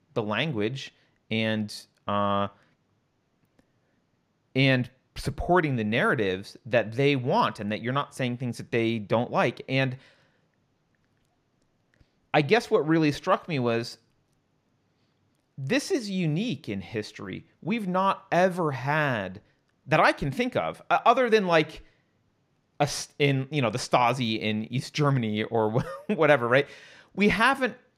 the language and uh, and supporting the narratives that they want and that you're not saying things that they don't like. And I guess what really struck me was, this is unique in history. We've not ever had that I can think of other than like, in you know the stasi in east germany or whatever right we haven't